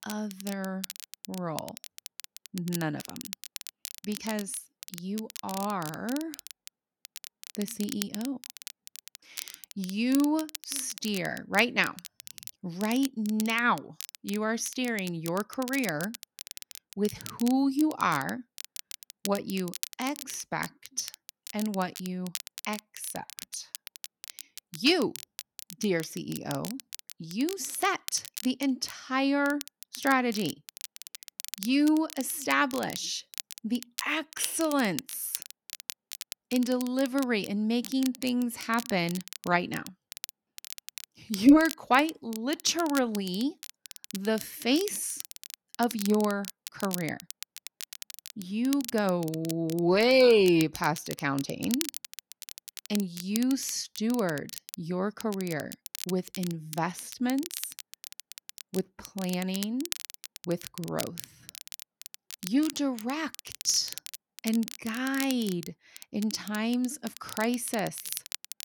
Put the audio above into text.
other role, none of them, because you are the CEO. You steer right now, right now, you are steering your career with who you are, what you expect, and what you accept. You, dear CEO, You set the entire strategy. You establish the excellence in delivery and making things happen right now. You are quite literally the face of your career. You go way past accounting and you steward your career. With investments, with planning, with growth. You direct and guide in times of crisis.